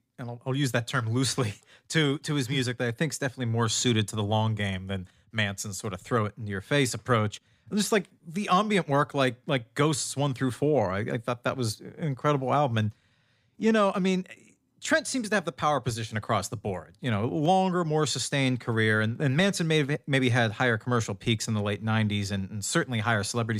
and I'll, I'll use that term loosely to, to his music that I think is definitely more suited to the long game than Manson's sort of throw it into your face approach. And just like the ambient work, like like Ghosts One through Four, I, I thought that was an incredible album. And, you know, I mean, Trent seems to have the power position across the board, you know, longer, more sustained career. And, and Manson may have maybe had higher commercial peaks in the late 90s and, and certainly higher